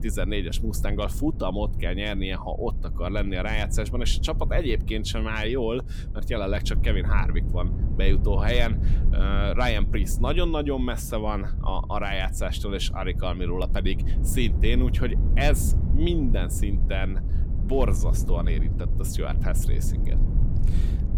14-es Mustang-gal futam, ott kell nyernie, ha ott akar lenni a rájátszásban, és a csapat egyébként sem áll jól, mert jelenleg csak Kevin Harvick van bejutó helyen. Ryan Priest nagyon-nagyon messze van a rájátszástól, és Ari pedig szintén, úgyhogy ez minden szinten borzasztóan érintett a Stuart House racing -et.